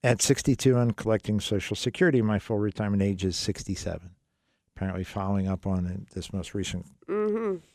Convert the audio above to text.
at 62 and collecting social security my full retirement age is 67 apparently following up on it, this most recent mm-hmm.